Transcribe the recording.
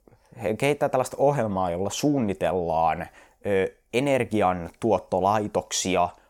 he kehittää tällaista ohjelmaa, jolla suunnitellaan energian tuottolaitoksia,